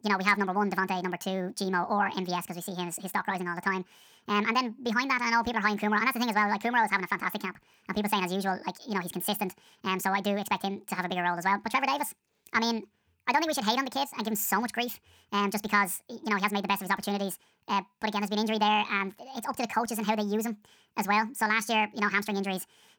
you know, we have number one, Devonte, number two, Gmo or MVS because we see his, his stock rising all the time um and then behind that and I know people are high in Kumaro and that's the thing as well, like Kumaro is having a fantastic camp and people saying as usual, like, you know, he's consistent um so I do expect him to have a bigger role as well but Trevor Davis, I mean, I don't think we should hate on the kid and give him so much grief um just because, you know, he has made the best of his opportunities uh. But again, there's been injury there, and it's up to the coaches and how they use them, as well. So last year, you know, hamstring injuries,